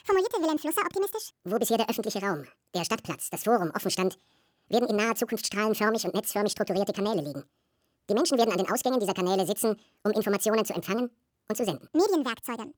formulierte Wilhelm Flusser optimistisch, Wo bisher der öffentliche Raum, der Stadtplatz, das Forum offen stand, werden in naher Zukunft strahlenförmig und netzförmig strukturierte Kanäle liegen. Die Menschen werden an den Ausgängen dieser Kanäle sitzen, um Informationen zu empfangen und zu senden. Medienwerkzeuge,